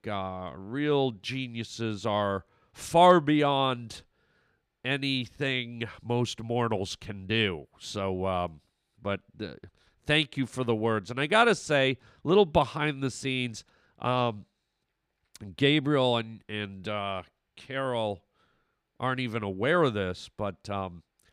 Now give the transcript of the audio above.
uh, real geniuses are. Far beyond anything most mortals can do. So, um, but uh, thank you for the words. And I gotta say, little behind the scenes, um, Gabriel and and uh, Carol aren't even aware of this. But um,